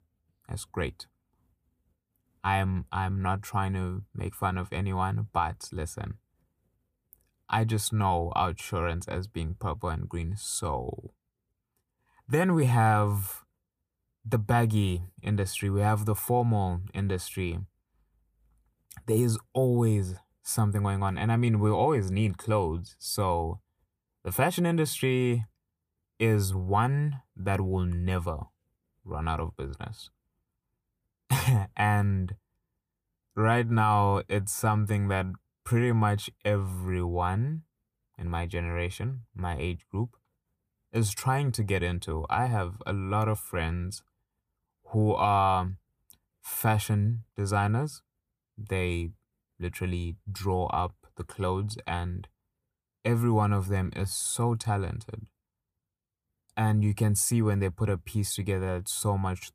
great. I am. I am not trying to make fun of anyone, but listen, I just know insurance as being purple and green. So, then we have. The baggy industry, we have the formal industry. There is always something going on. And I mean, we always need clothes. So the fashion industry is one that will never run out of business. and right now, it's something that pretty much everyone in my generation, my age group, is trying to get into. I have a lot of friends. Who are fashion designers? They literally draw up the clothes, and every one of them is so talented. And you can see when they put a piece together, so much